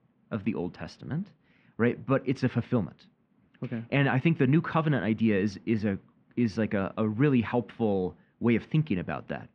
of the old testament right but it's a fulfillment okay and i think the new covenant idea is, is, a, is like a, a really helpful way of thinking about that